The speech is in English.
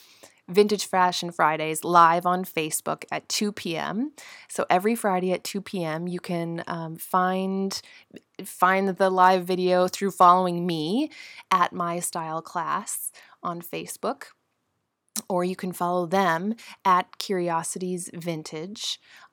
vintage fashion fridays live on facebook at 2 p.m so every friday at 2 p.m you can um, find find the live video through following me at my style class on facebook or you can follow them at Curiosities Vintage.